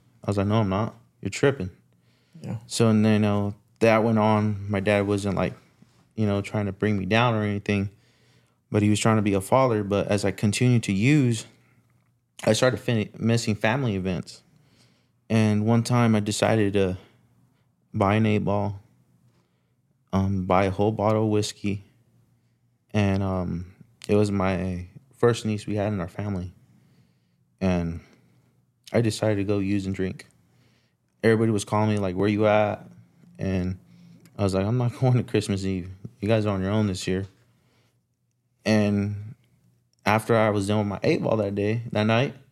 was like, no, I'm not. You're tripping. Yeah. So, and then uh, that went on. My dad wasn't like, you know, trying to bring me down or anything, but he was trying to be a father. But as I continued to use, I started fin- missing family events. And one time I decided to buy an eight ball, um, buy a whole bottle of whiskey. And um, it was my first niece we had in our family. And I decided to go use and drink. Everybody was calling me like, "Where you at?" And I was like, "I'm not going to Christmas Eve. You guys are on your own this year." And after I was done with my eight ball that day, that night,